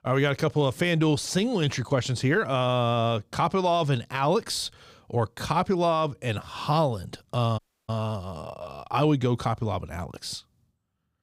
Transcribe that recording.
All right, we got a couple of FanDuel single entry questions here. Uh Kopilov and Alex or Kopilov and Holland. Uh, I would go Kopilov and Alex.